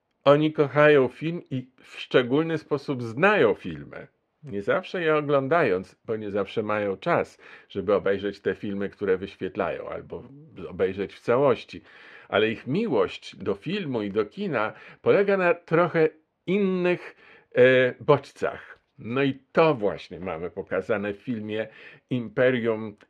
oni kochają film i w szczególny sposób znają filmy. Nie zawsze je oglądając, bo nie zawsze mają czas, żeby obejrzeć te filmy, które wyświetlają, albo obejrzeć w całości ale ich miłość do filmu i do kina polega na trochę innych e, bodźcach. No i to właśnie mamy pokazane w filmie Imperium